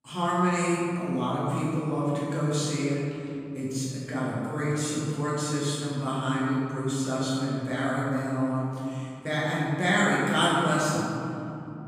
Harmony, a lot of people love to go see it. It's got a great support system behind it Bruce Sussman, Barry Manilow. And Barry, God bless him.